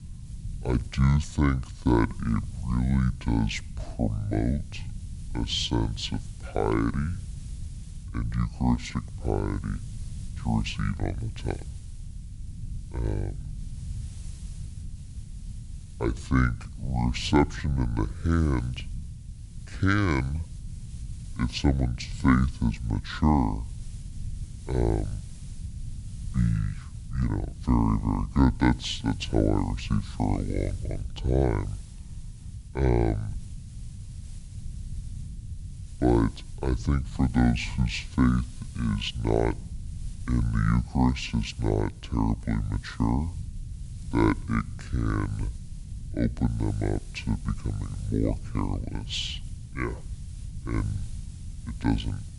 I do think that it really does promote a sense of piety and Eucharistic piety to receive on the tongue. Um, I think reception in the hand can, if someone's faith is mature, um, be you know very very good. That's that's how I received for a long long time. Mm-hmm. Um, but I think for those whose faith is not in the Eucharist is not terribly mature, that it can open them up to becoming more careless. Yeah, and it doesn't